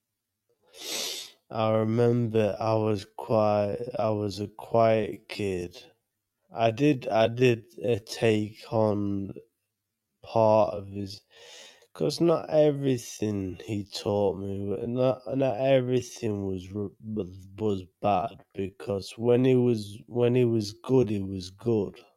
I remember I was quite, I was a quiet kid. I did. I did a take on part of his. Because not everything he taught me, not not everything was was bad. Because when he was when he was good, he was good.